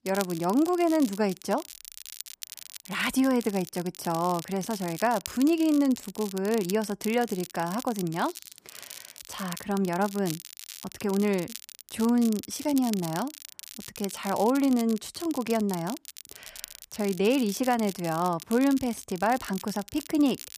여러분, 영국에는 누가 있죠? 라디오헤드가 있죠, 그쵸? 그래서 저희가 분위기 있는 두 곡을 이어서 들려드릴까 하거든요. 자, 그럼 여러분, 어떻게 오늘 좋은 시간이었나요? 어떻게 잘 어울리는 추천곡이었나요? 저희 내일 이 시간에도요, 볼륨 페스티벌 방구석 피크닉